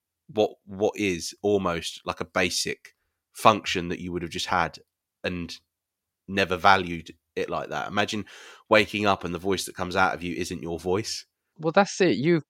what what is almost like a basic function that you would have just had and never valued it like that imagine waking up and the voice that comes out of you isn't your voice well that's it you've